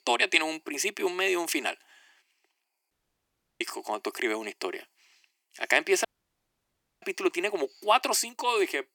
tiene un principio, un medio, un final, lógico cuando tú escribes una historia. Acá empieza capítulo tiene como cuatro o cinco, dije,